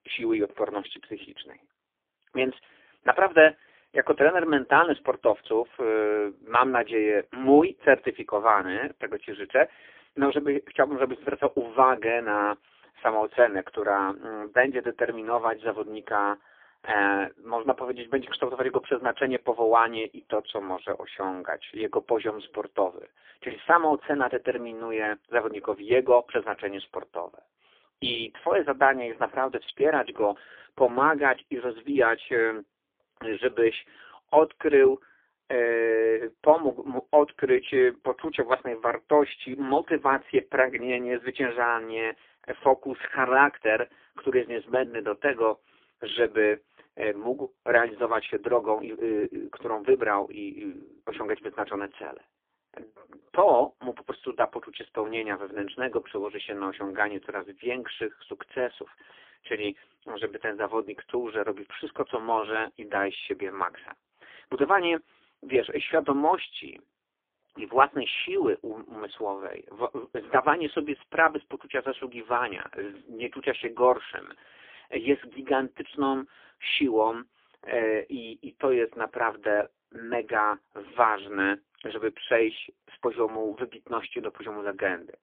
siły i odporności psychicznej. Więc naprawdę, jako trener mentalny sportowców, mam nadzieję, mój certyfikowany, tego ci życzę, no żeby chciałbym, żebyś zwracał uwagę na samoocenę, która będzie determinować zawodnika, można powiedzieć, będzie kształtować jego przeznaczenie, powołanie i to, co może osiągać, jego poziom sportowy. Czyli samoocena determinuje zawodnikowi jego przeznaczenie sportowe. I Twoje zadanie jest naprawdę wspierać go, pomagać i rozwijać, żebyś odkrył, pomógł mu odkryć poczucie własnej wartości, motywację, pragnienie, zwyciężanie, fokus, charakter, który jest niezbędny do tego, żeby mógł realizować się drogą, którą wybrał i osiągać wyznaczone cele. To mu po prostu da poczucie spełnienia wewnętrznego, przełoży się na osiąganie coraz większych sukcesów, czyli, żeby ten zawodnik czuł, że robi wszystko, co może i daje z siebie maksa. Budowanie, wiesz, świadomości i własnej siły umysłowej, zdawanie sobie sprawy z poczucia zasługiwania, z nieczucia się gorszym, jest gigantyczną siłą i, i to jest naprawdę mega ważne żeby przejść z poziomu wybitności do poziomu legendy.